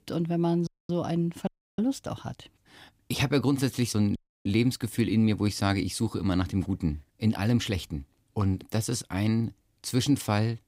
und wenn man so einen Verlust auch hat. Ich habe ja grundsätzlich so ein Lebensgefühl in mir, wo ich sage, ich suche immer nach dem Guten, in allem Schlechten. Und das ist ein Zwischenfall,